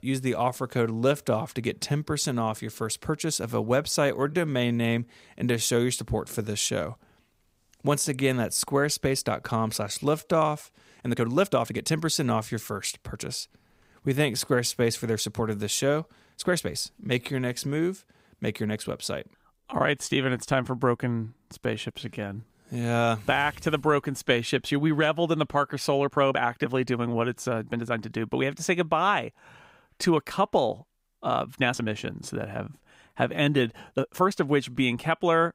use the offer code liftoff to get ten percent off your first purchase of a website or domain name, and to show your support for this show. Once again, that's squarespace.com/liftoff, and the code liftoff to get ten percent off your first purchase. We thank Squarespace for their support of this show. Squarespace, make your next move, make your next website. All right, Stephen, it's time for Broken Spaceships again. Yeah. Back to the Broken Spaceships. We reveled in the Parker Solar Probe actively doing what it's uh, been designed to do, but we have to say goodbye to a couple. Of NASA missions that have, have ended, the first of which being Kepler.